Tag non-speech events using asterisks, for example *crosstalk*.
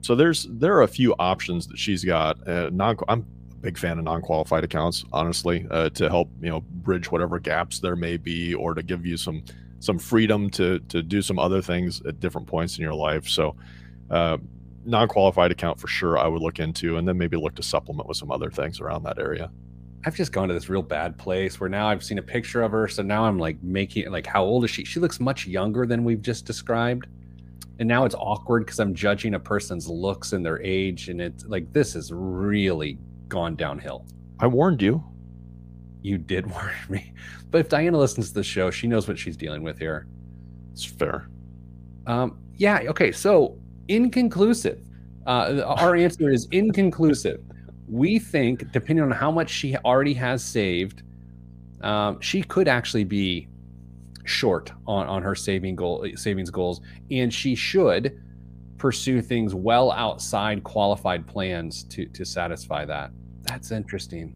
so there's there are a few options that she's got uh, non, I'm a big fan of non-qualified accounts honestly uh, to help you know bridge whatever gaps there may be or to give you some some freedom to to do some other things at different points in your life so uh non-qualified account for sure I would look into and then maybe look to supplement with some other things around that area I've just gone to this real bad place where now I've seen a picture of her so now I'm like making like how old is she she looks much younger than we've just described and now it's awkward because I'm judging a person's looks and their age, and it's like this has really gone downhill. I warned you you did warn me, but if Diana listens to the show, she knows what she's dealing with here. It's fair um yeah, okay, so inconclusive uh our answer is inconclusive. *laughs* we think depending on how much she already has saved, um she could actually be. Short on on her saving goal, savings goals, and she should pursue things well outside qualified plans to to satisfy that. That's interesting.